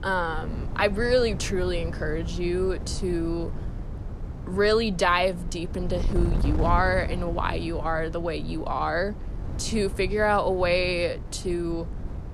um, I really truly encourage you to really dive deep into who you are and why you are the way you are to figure out a way to